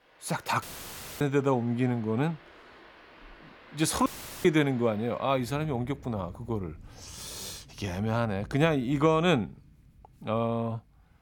싹다 꺼내서 다른 데다 옮기는 거는 이제 서로 알게 되는 거 아니에요. 아, 이 사람이 옮겼구나. 그거를. 이게 애매하네. 그냥 이거는, 어,